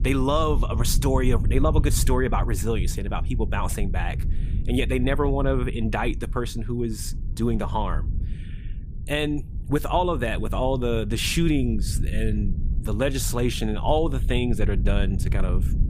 they love a story of, they love a good story about resiliency and about people bouncing back. And yet, they never want to indict the person who is doing the harm. And with all of that, with all the, the shootings and the legislation and all the things that are done to kind of